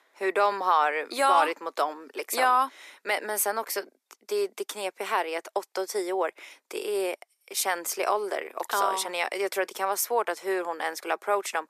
hur de har ja. varit mot dem. Liksom. Ja. Men, men sen också, det, det knepiga här är att åtta och tio år det är känslig ålder också. Ja. Jag, känner, jag, jag tror att Det kan vara svårt att hur hon än skulle approach dem.